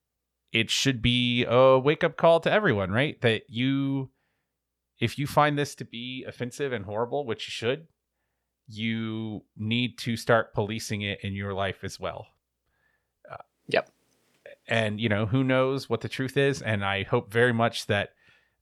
it should be a wake up call to everyone, right? That you, if you find this to be offensive and horrible, which you should, you need to start policing it in your life as well. Yep. Uh, and, you know, who knows what the truth is? And I hope very much that